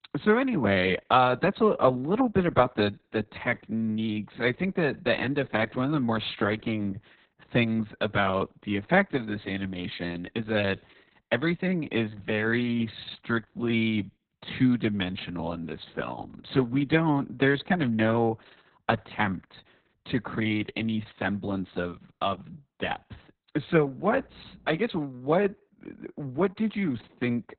So anyway, uh, that's a, a little bit about the the techniques. I think that the end effect, one of the more striking things about the effect of this animation is that everything is very strictly two dimensional in this film. So we don't. There's kind of no. Attempt to create any semblance of of depth. So, what's I guess what what did you think